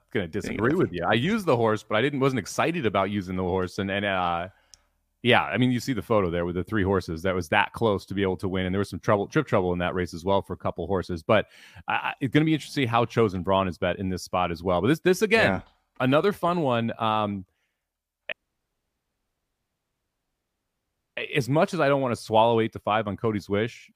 going to disagree with you. A- I used the horse, but I didn't wasn't excited about using the horse. And, and uh, yeah, I mean, you see the photo there with the three horses that was that close to be able to win, and there was some trouble, trip trouble in that race as well for a couple horses. But uh, it's going to be interesting how chosen Braun is bet in this spot as well. But this, this again, yeah. another fun one. Um As much as I don't want to swallow eight to five on Cody's Wish,